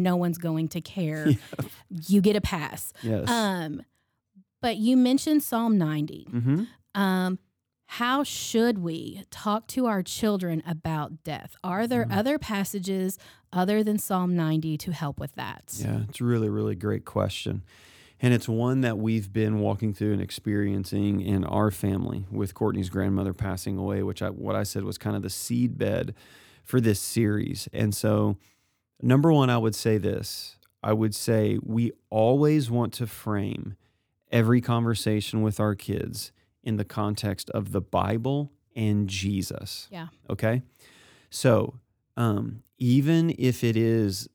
no one's going to care yeah. you get a pass yes. um but you mentioned psalm 90 mm-hmm. um, how should we talk to our children about death are there mm. other passages other than psalm 90 to help with that yeah it's a really really great question and it's one that we've been walking through and experiencing in our family with Courtney's grandmother passing away, which I, what I said was kind of the seedbed for this series. And so, number one, I would say this I would say we always want to frame every conversation with our kids in the context of the Bible and Jesus. Yeah. Okay. So, um, even if it is